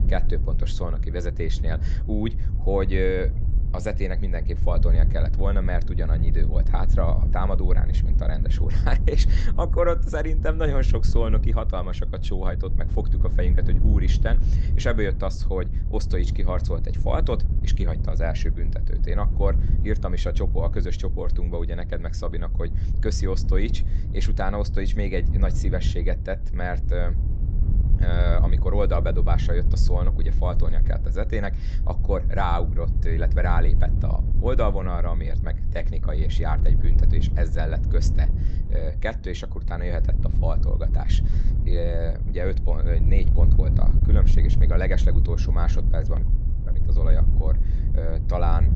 kettőpontos szolnoki vezetésnél úgy, hogy az etének mindenképp faltolnia kellett volna, mert ugyanannyi idő volt hátra a támadórán is, mint a rendes órán, és akkor ott szerintem nagyon sok szolnoki hatalmasakat sóhajtott, meg fogtuk a fejünket, hogy úristen, és ebből jött az, hogy Osztoics kiharcolt egy faltot, és kihagyta az első büntetőt. Én akkor írtam is a, csopó, a közös csoportunkba, ugye neked meg Szabinak, hogy köszi Osztoics, és utána Osztoics még egy nagy szívességet tett, mert amikor oldalbedobással jött a szolnok, ugye faltolnia kellett az etének, akkor ráugrott, illetve rálépett a oldalvonalra, amiért meg technikai, és járt egy büntető, és ezzel lett közte kettő, és akkor utána jöhetett a faltolgatás. Ugye négy pont, pont volt a különbség, és még a legeslegutolsó másodpercben, amikor amit az olaj, akkor talán